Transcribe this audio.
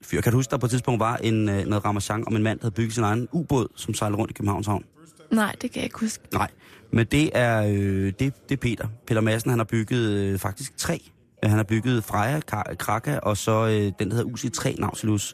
fyr. Kan du huske, der på et tidspunkt var en, noget ramassan om en mand, der havde bygget sin egen ubåd, som sejlede rundt i Københavns Havn? Nej, det kan jeg ikke huske. Nej, men det er, øh, det, det er Peter. Peter Madsen, han har bygget øh, faktisk tre. Han har bygget Freja, Krakka og så øh, den, der hedder UC3 Nautilus,